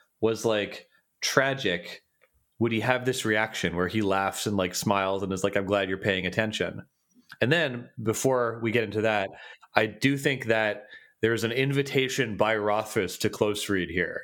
was like tragic would he have this reaction where he laughs and like smiles and is like, "I'm glad you're paying attention"? And then before we get into that, I do think that there is an invitation by Rothfuss to close read here.